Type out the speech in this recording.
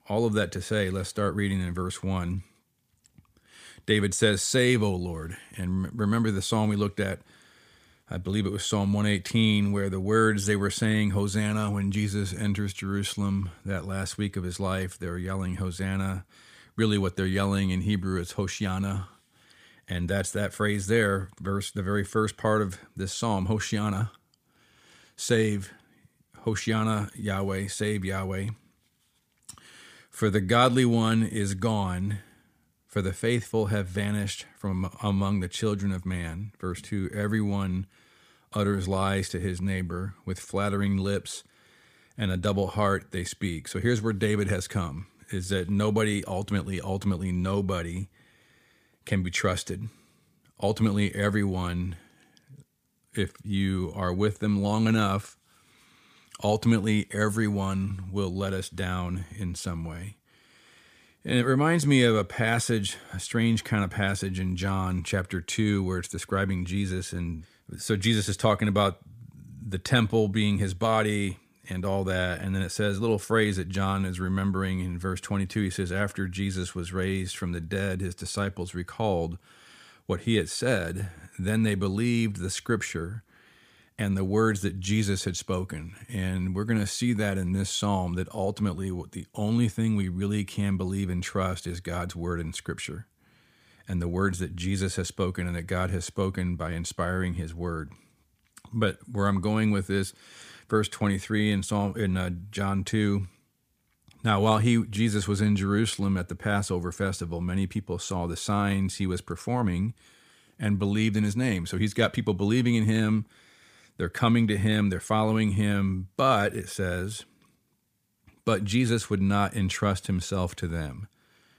all of that to say let's start reading in verse one david says save o lord and remember the psalm we looked at i believe it was psalm 118 where the words they were saying hosanna when jesus enters jerusalem that last week of his life they're yelling hosanna really what they're yelling in hebrew is hoshiana and that's that phrase there verse the very first part of this psalm hoshiana save hoshiana yahweh save yahweh for the godly one is gone, for the faithful have vanished from among the children of man. Verse 2 Everyone utters lies to his neighbor with flattering lips and a double heart they speak. So here's where David has come is that nobody, ultimately, ultimately, nobody can be trusted. Ultimately, everyone, if you are with them long enough, Ultimately, everyone will let us down in some way. And it reminds me of a passage, a strange kind of passage in John chapter 2, where it's describing Jesus. And so Jesus is talking about the temple being his body and all that. And then it says, a little phrase that John is remembering in verse 22 he says, After Jesus was raised from the dead, his disciples recalled what he had said. Then they believed the scripture and the words that jesus had spoken and we're going to see that in this psalm that ultimately the only thing we really can believe and trust is god's word in scripture and the words that jesus has spoken and that god has spoken by inspiring his word but where i'm going with this verse 23 in psalm in john 2 now while he jesus was in jerusalem at the passover festival many people saw the signs he was performing and believed in his name so he's got people believing in him they're coming to him, they're following him, but it says, but Jesus would not entrust himself to them,